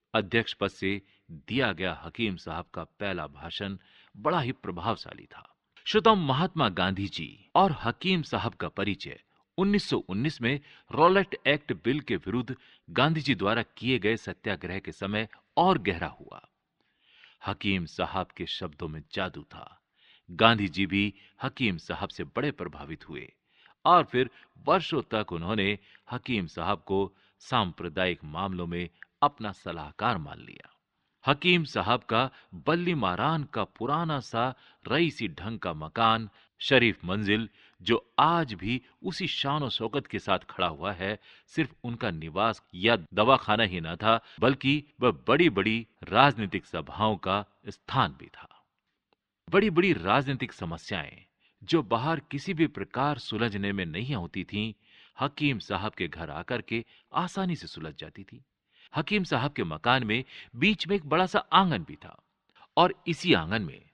अध्यक्ष पद से दिया गया हकीम साहब का पहला भाषण बड़ा ही प्रभावशाली था श्रोता महात्मा गांधी जी और हकीम साहब का परिचय 1919 में रॉलेट एक्ट बिल के विरुद्ध गांधी जी द्वारा किए गए सत्याग्रह के समय और गहरा हुआ हकीम साहब के शब्दों में जादू था गांधी जी भी हकीम साहब से बड़े प्रभावित हुए और फिर वर्षों तक उन्होंने हकीम साहब को सांप्रदायिक मामलों में अपना सलाहकार मान लिया हकीम साहब का बल्ली मारान का पुराना सा रईसी ढंग का मकान शरीफ मंजिल जो आज भी उसी शानो शौकत के साथ खड़ा हुआ है सिर्फ उनका निवास या दवाखाना ही न था बल्कि वह बड़ी बड़ी राजनीतिक सभाओं का स्थान भी था बड़ी बड़ी राजनीतिक समस्याएं जो बाहर किसी भी प्रकार सुलझने में नहीं होती थी हकीम साहब के घर आकर के आसानी से सुलझ जाती थी हकीम साहब के मकान में बीच में एक बड़ा सा आंगन भी था और इसी आंगन में